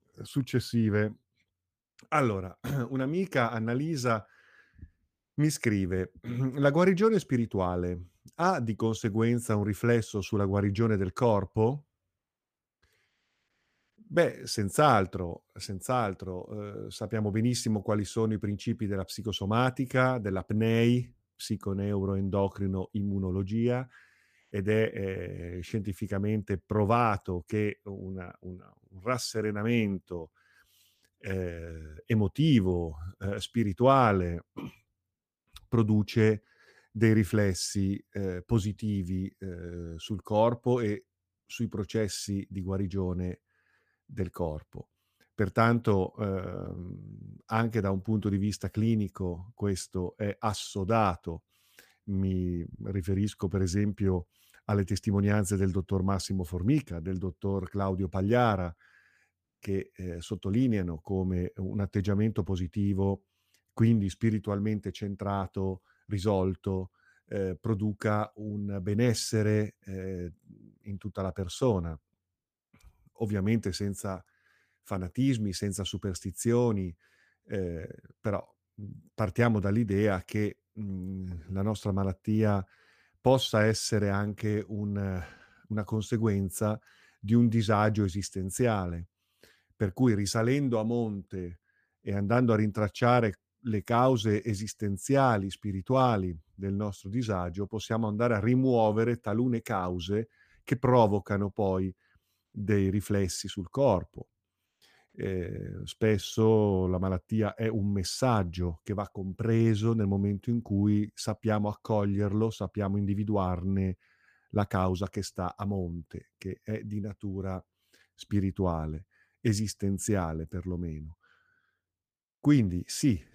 successive. Allora, un'amica Annalisa mi scrive. La guarigione spirituale ha di conseguenza un riflesso sulla guarigione del corpo? Beh, senz'altro senz'altro eh, sappiamo benissimo quali sono i principi della psicosomatica, dell'apnei psiconeuroendocrino immunologia ed è eh, scientificamente provato che una, una, un rasserenamento eh, emotivo, eh, spirituale produce dei riflessi eh, positivi eh, sul corpo e sui processi di guarigione del corpo. Pertanto eh, anche da un punto di vista clinico questo è assodato. Mi riferisco per esempio alle testimonianze del dottor Massimo Formica, del dottor Claudio Pagliara, che eh, sottolineano come un atteggiamento positivo, quindi spiritualmente centrato, risolto, eh, produca un benessere eh, in tutta la persona. Ovviamente senza fanatismi, senza superstizioni, eh, però partiamo dall'idea che mh, la nostra malattia possa essere anche un, una conseguenza di un disagio esistenziale, per cui risalendo a monte e andando a rintracciare le cause esistenziali, spirituali del nostro disagio, possiamo andare a rimuovere talune cause che provocano poi dei riflessi sul corpo. Eh, spesso la malattia è un messaggio che va compreso nel momento in cui sappiamo accoglierlo, sappiamo individuarne la causa che sta a monte, che è di natura spirituale, esistenziale perlomeno. Quindi sì,